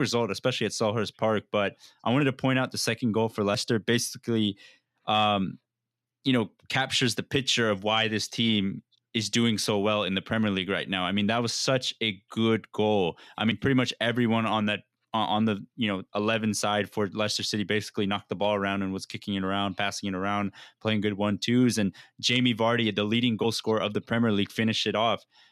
result especially at selhurst park but i wanted to point out the second goal for leicester basically um, you know captures the picture of why this team is doing so well in the premier league right now i mean that was such a good goal i mean pretty much everyone on that on the, you know, 11 side for Leicester City, basically knocked the ball around and was kicking it around, passing it around, playing good one-twos. And Jamie Vardy, the leading goal scorer of the Premier League, finished it off